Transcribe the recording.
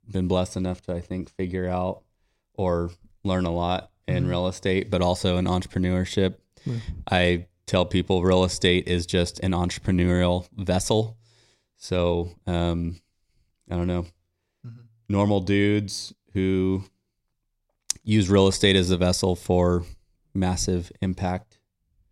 been blessed enough to, I think, figure out or learn a lot mm-hmm. in real estate, but also in entrepreneurship. Mm-hmm. I tell people real estate is just an entrepreneurial vessel. So um, I don't know. Normal dudes who use real estate as a vessel for massive impact